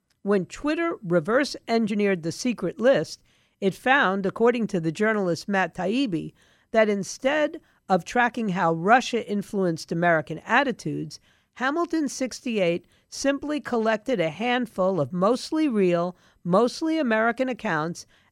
When Twitter reverse engineered the secret list, it found, according to the journalist Matt Taibbi, that instead of tracking how Russia influenced American attitudes, Hamilton 68 simply collected a handful of mostly real, Mostly American accounts,